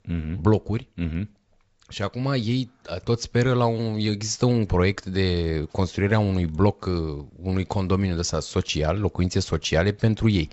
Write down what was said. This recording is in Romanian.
blocuri, uh-huh. și acum ei tot speră la un, există un proiect de construirea unui bloc, unui condominiu social, locuințe sociale pentru ei.